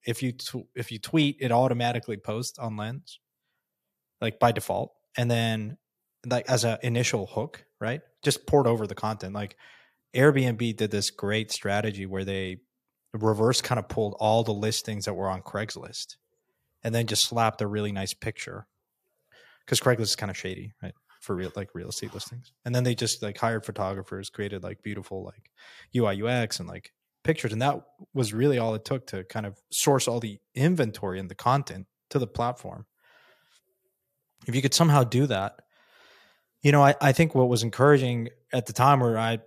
if you tw- if you tweet, it automatically posts on lens, like by default, and then like as an initial hook, right? Just poured over the content. Like Airbnb did this great strategy where they reverse kind of pulled all the listings that were on Craigslist and then just slapped a really nice picture. Cause Craigslist is kind of shady, right? For real, like real estate listings. And then they just like hired photographers, created like beautiful like UI, UX and like pictures. And that was really all it took to kind of source all the inventory and the content to the platform. If you could somehow do that, you know I, I think what was encouraging at the time where i